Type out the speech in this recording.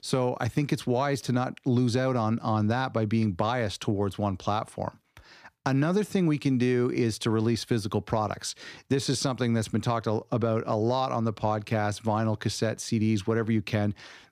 So I think it's wise to not lose out on on that by being biased towards one platform. Another thing we can do is to release physical products. This is something that's been talked about a lot on the podcast: vinyl, cassette, CDs, whatever you can